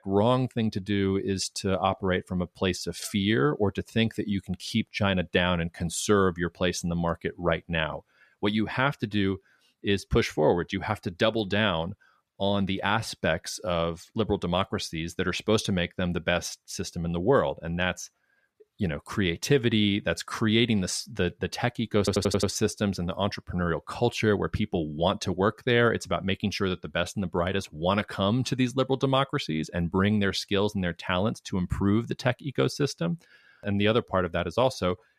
wrong thing to do is to operate from a place of fear or to think that you can keep China down and conserve your place in the market right now. What you have to do is push forward. You have to double down on the aspects of liberal democracies that are supposed to make them the best system in the world. And that's you know, creativity that's creating the, the, the tech ecosystems and the entrepreneurial culture where people want to work there. It's about making sure that the best and the brightest want to come to these liberal democracies and bring their skills and their talents to improve the tech ecosystem. And the other part of that is also